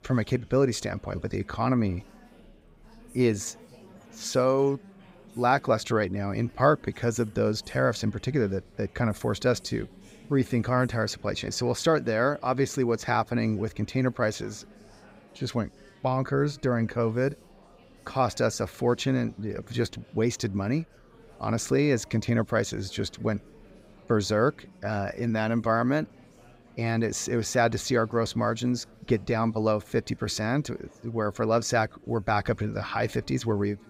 from a capability standpoint, but the economy is so lackluster right now, in part because of those tariffs in particular that, that kind of forced us to rethink our entire supply chain. So we'll start there. Obviously, what's happening with container prices just went bonkers during COVID, cost us a fortune and just wasted money, honestly, as container prices just went berserk uh, in that environment. And it's, it was sad to see our gross margins get down below 50%, where for LoveSac, we're back up into the high 50s where we've